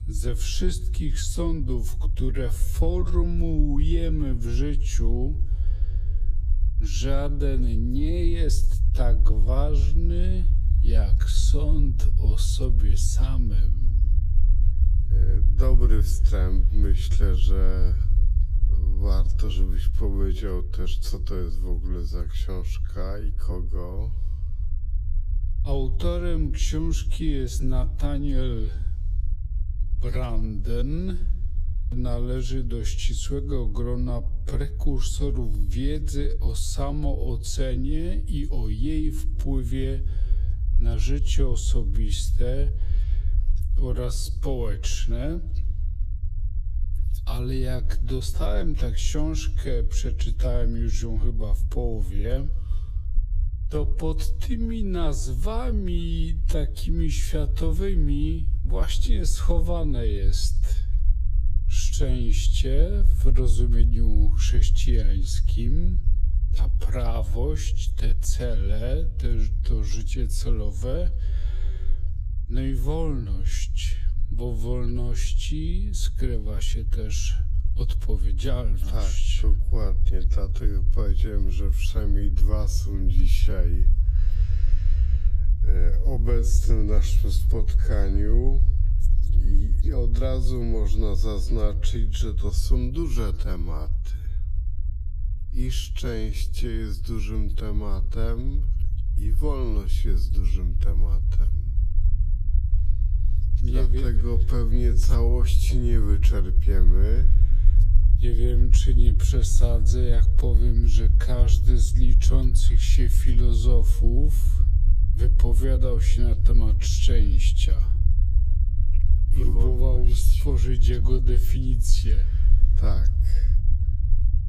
Ze wszystkich sądów, które formułujemy w życiu, żaden nie jest tak ważny jak sąd o sobie samym. Dobry wstęp. Myślę, że warto, żebyś powiedział też, co to jest w ogóle za książka i kogo. Autorem książki jest Nathaniel Branden. Należy do ścisłego grona prekursorów wiedzy o samoocenie i o jej wpływie. Na życie osobiste oraz społeczne. Ale jak dostałem tę książkę, przeczytałem już ją chyba w połowie, to pod tymi nazwami takimi światowymi właśnie schowane jest szczęście w rozumieniu chrześcijańskim, ta prawość, te cele, to życie celowe, no i wolność, bo w wolności skrywa się też odpowiedzialność. Tak, dokładnie. Dlatego powiedziałem, że przynajmniej dwa są dzisiaj obecne w naszym spotkaniu. I od razu można zaznaczyć, że to są duże tematy. I szczęście jest dużym tematem, i wolność jest dużym tematem. Dlatego wiem, pewnie całości nie wyczerpiemy. Nie wiem, czy nie przesadzę, jak powiem, że każdy z liczących się filozofów wypowiadał się na temat szczęścia. I, I próbował stworzyć jego definicję. Tak.